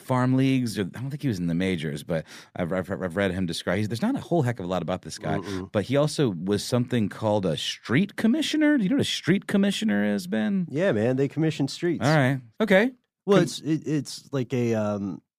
farm leagues, or I don't think he was in the majors. But I've I've, I've read him describe. He's, there's not a whole heck of a lot about this guy, Mm-mm. but he also was something called a street commissioner. Do you know what a street commissioner has been? Yeah, man, they commissioned streets. All right, okay. Well, you, it's, it, it's like a. Um,